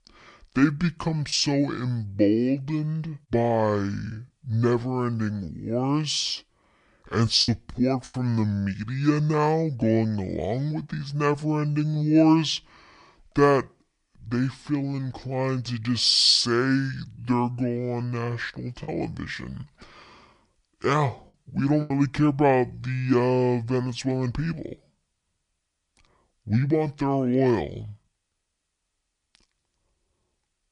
they've become so emboldened by never ending wars and support from the media now going along with these never ending wars that they feel inclined to just say their goal on national television. Yeah, we don't really care about the uh, Venezuelan people. We want their oil.